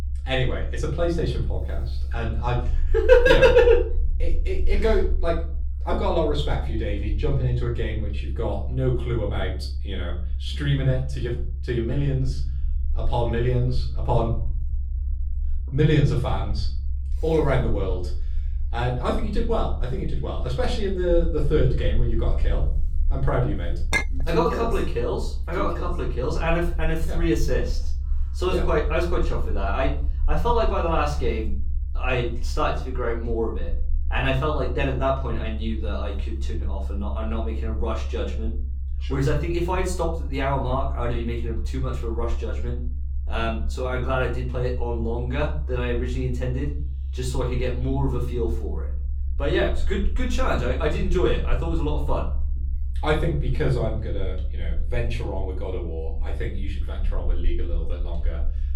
Anyway, it's a PlayStation podcast, and I, you know, it, it, it go like I've got a lot of respect for you, Davy. Jumping into a game which you've got no clue about, you know, streaming it to your to your millions upon millions upon millions of fans all around the world, and I think you did well. I think you did well, especially in the the third game where you got a kill. I'm proud of you, mate. Ten I got kills. a couple of kills. Ten I got kills. a couple of kills and a, and a three yeah. assists. So I was yeah. quite. I was quite chuffed with that. I I felt like by the last game, I started to figure out more of it, and I felt like then at that point I knew that I could turn it off and not. I'm not making a rush judgment. Sure. Whereas I think if I had stopped at the hour mark, I would have been making a too much of a rush judgment. Um, mm-hmm. So I'm glad I did play it on longer than I originally intended, just so I could get more of a feel for it. But yeah, it was a good good challenge. I, I did enjoy it. I thought it was a lot of fun. I think because I'm gonna, you know, venture on with God of War. I think you should venture on with League a little bit longer,